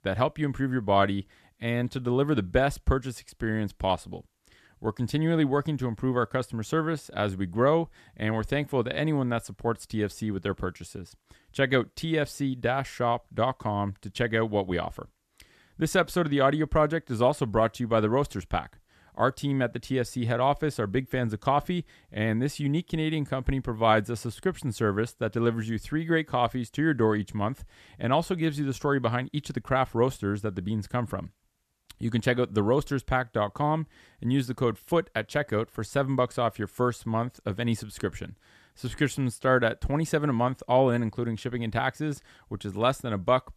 that help you improve your body, and to deliver the best purchase experience possible. We're continually working to improve our customer service as we grow, and we're thankful to anyone that supports TFC with their purchases. Check out tfc shop.com to check out what we offer. This episode of the Audio Project is also brought to you by The Roasters Pack. Our team at the TSC head office are big fans of coffee, and this unique Canadian company provides a subscription service that delivers you three great coffees to your door each month and also gives you the story behind each of the craft roasters that the beans come from. You can check out theroasterspack.com and use the code FOOT at checkout for 7 bucks off your first month of any subscription. Subscriptions start at 27 a month all in including shipping and taxes, which is less than a buck